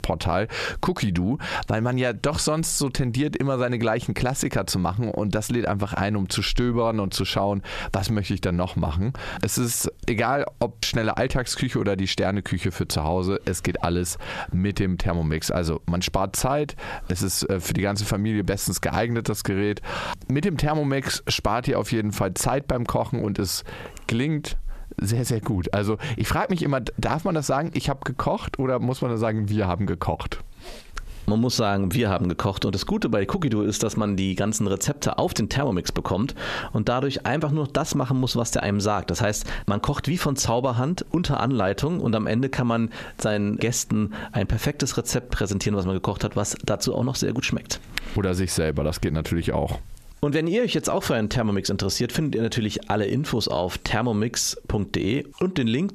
Cookidoo. Weil man ja doch sonst so tendiert, immer seine gleichen Klassiker zu machen. Und das lädt einfach ein, um zu stöbern und zu schauen, was möchte ich dann noch machen. Es ist egal, ob schnelle Alltagsküche oder die Sterneküche für zu Hause. Es geht alles mit dem Thermomix. Also man spart Zeit. Es ist für die ganze Familie bestens geeignet, das Gerät. Mit dem Thermomix spart ihr auf jeden Fall Zeit beim Kochen und es klingt sehr, sehr gut. Also ich frage mich immer, darf man das sagen, ich habe gekocht oder muss man das sagen, wir haben gekocht? Man muss sagen, wir haben gekocht. Und das Gute bei Cookidoo ist, dass man die ganzen Rezepte auf den Thermomix bekommt und dadurch einfach nur das machen muss, was der einem sagt. Das heißt, man kocht wie von Zauberhand unter Anleitung und am Ende kann man seinen Gästen ein perfektes Rezept präsentieren, was man gekocht hat, was dazu auch noch sehr gut schmeckt. Oder sich selber, das geht natürlich auch. Und wenn ihr euch jetzt auch für einen Thermomix interessiert, findet ihr natürlich alle Infos auf thermomix.de und den Link